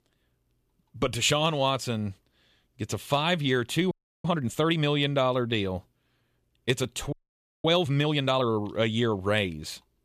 But Deshaun Watson gets a five-year, two hundred and thirty million dollar deal. It's a twelve million dollar a year raise